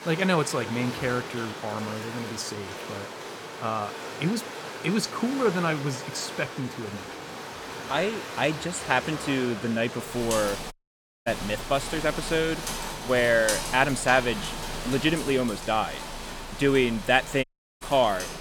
like I know it's like main character armor they're gonna be safe, but uh it was it was cooler than I was expecting to admit. I, I just happened to the night before that Mythbusters episode where Adam Savage legitimately almost died doing that thing car